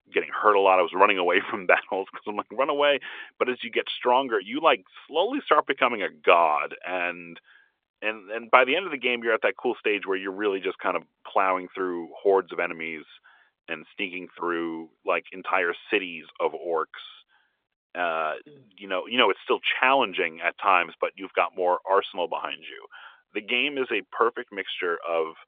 getting hurt a lot. I was running away from battles because I'm like, run away. But as you get stronger, you like slowly start becoming a god. And and and by the end of the game, you're at that cool stage where you're really just kind of plowing through hordes of enemies and sneaking through like entire cities of orcs. Uh you know, you know, it's still challenging at times, but you've got more arsenal behind you. The game is a perfect mixture of